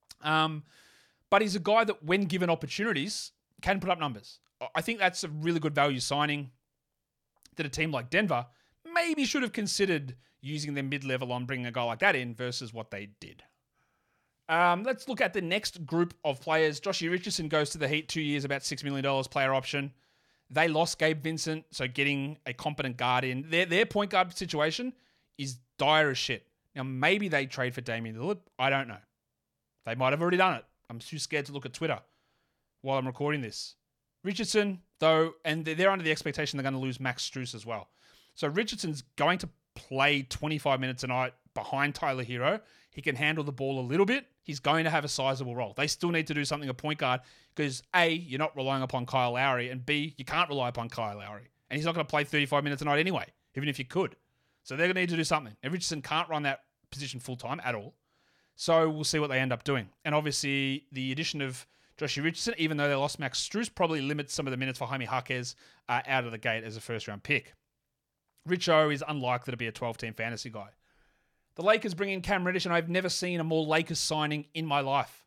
Um, but he's a guy that, when given opportunities, can put up numbers. I think that's a really good value signing that a team like Denver. Maybe should have considered using their mid-level on bringing a guy like that in versus what they did. Um, let's look at the next group of players. Joshie Richardson goes to the Heat. Two years, about $6 million player option. They lost Gabe Vincent, so getting a competent guard in. Their, their point guard situation is dire as shit. Now, maybe they trade for Damien Lillip. I don't know. They might have already done it. I'm too scared to look at Twitter while I'm recording this. Richardson, though, and they're under the expectation they're going to lose Max Struess as well. So, Richardson's going to play 25 minutes a night behind Tyler Hero. He can handle the ball a little bit. He's going to have a sizable role. They still need to do something a point guard because, A, you're not relying upon Kyle Lowry, and B, you can't rely upon Kyle Lowry. And he's not going to play 35 minutes a night anyway, even if you could. So, they're going to need to do something. And Richardson can't run that position full time at all. So, we'll see what they end up doing. And obviously, the addition of Joshua Richardson, even though they lost Max Struess, probably limits some of the minutes for Jaime Jaquez uh, out of the gate as a first round pick. Rich O is unlikely to be a 12-team fantasy guy. The Lakers bring in Cam Reddish, and I've never seen a more Lakers signing in my life.